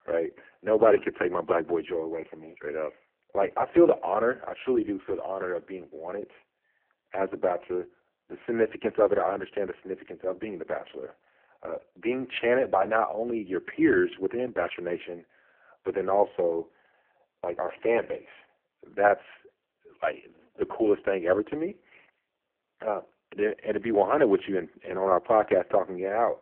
right? Nobody mm-hmm. could take my black boy joy away from me. Straight up. Like I feel the honor. I truly do feel the honor of being wanted as a bachelor. The significance of it, I understand the significance of being the bachelor. Uh, being chanted by not only your peers within Bachelor Nation, but then also, like our fan base. That's like the coolest thing ever to me. Uh, and to be 100 with you and, and on our podcast talking it out,